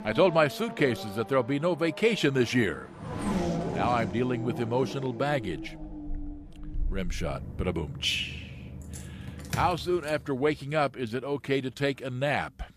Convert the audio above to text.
i told my suitcases that there'll be no vacation this year now i'm dealing with emotional baggage remshot praboomch how soon after waking up is it okay to take a nap?